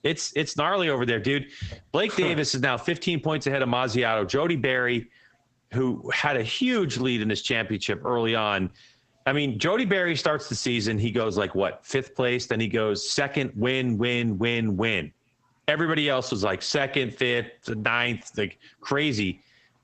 it's it's gnarly over there, dude. Blake Davis huh. is now 15 points ahead of Mazziato. Jody Berry, who had a huge lead in this championship early on. I mean, Jody Berry starts the season, he goes like what, fifth place, then he goes second, win, win, win, win. Everybody else was like second, fifth, ninth, like crazy,